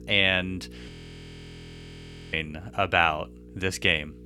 and brain about this game,